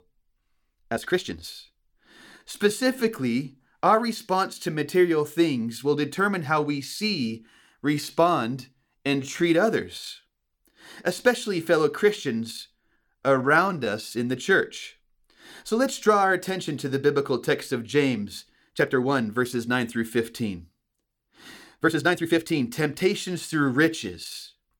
as Christians. Specifically, our response to material things will determine how we see respond and treat others especially fellow christians around us in the church so let's draw our attention to the biblical text of james chapter 1 verses 9 through 15 verses 9 through 15 temptations through riches